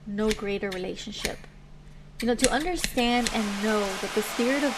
no greater relationship. You know, to understand and know that the Spirit of